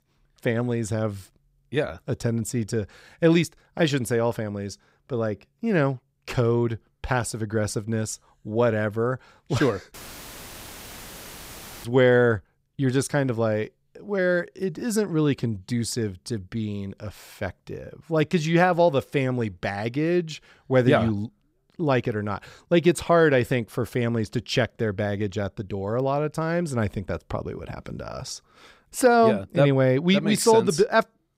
families have yeah. a tendency to, at least I shouldn't say all families, but like, you know, code, passive aggressiveness, whatever. Sure. things where you're just kind of like, where it isn't really conducive to being effective. Like, cause you have all the family baggage, whether yeah. you l- like it or not. Like it's hard, I think for families to check their baggage at the door a lot of times. And I think that's probably what happened to us. So yeah, that, anyway, we, we sold sense. the, af-